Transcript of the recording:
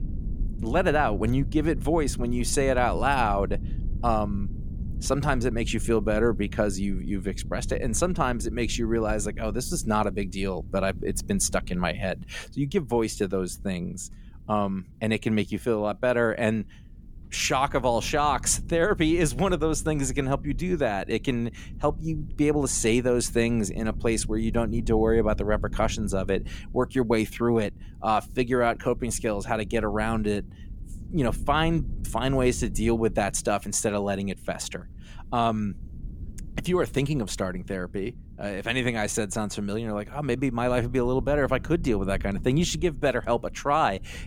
let it out, when you give it voice, when you say it out loud. Um, Sometimes it makes you feel better because you've, you've expressed it. And sometimes it makes you realize, like, oh, this is not a big deal, but I've, it's been stuck in my head. So you give voice to those things um, and it can make you feel a lot better. And shock of all shocks, therapy is one of those things that can help you do that. It can help you be able to say those things in a place where you don't need to worry about the repercussions of it, work your way through it, uh, figure out coping skills, how to get around it you know find find ways to deal with that stuff instead of letting it fester um if you are thinking of starting therapy uh, if anything i said sounds familiar you're like oh maybe my life would be a little better if i could deal with that kind of thing you should give BetterHelp a try